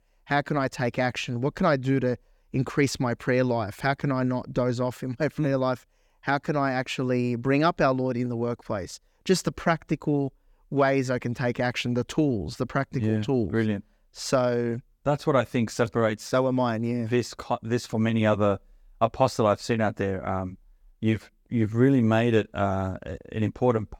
how can I take action? What can I do to increase my prayer life? How can I not doze off in my prayer life? How can I actually bring up our Lord in the workplace? Just the practical ways I can take action, the tools, the practical yeah, tools. Brilliant. So that's what I think separates. So am I and yeah. this, this for many other apostle I've seen out there. Um, you've, you've really made it uh, an important